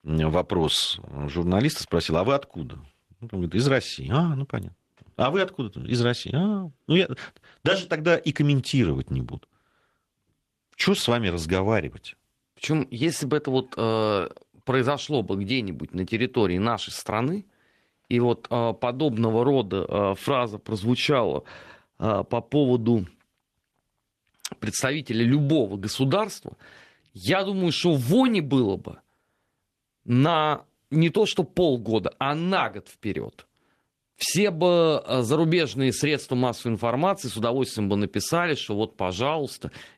вопрос журналиста спросила, а вы откуда? «Из России». «А, ну понятно». «А вы откуда?» то «Из России». А, ну я даже тогда и комментировать не буду. Чего с вами разговаривать? Причем, если бы это вот, э, произошло бы где-нибудь на территории нашей страны, и вот э, подобного рода э, фраза прозвучала э, по поводу представителя любого государства, я думаю, что вони воне было бы на не то что полгода, а на год вперед. Все бы зарубежные средства массовой информации с удовольствием бы написали, что вот, пожалуйста,